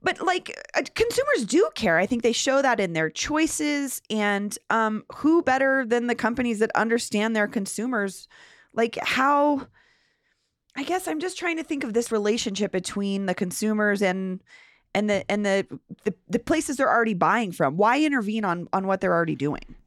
but like uh, consumers do care. I think they show that in their choices and um, who better than the companies that understand their consumers like how I guess I'm just trying to think of this relationship between the consumers and and the and the, the, the places they're already buying from. Why intervene on on what they're already doing?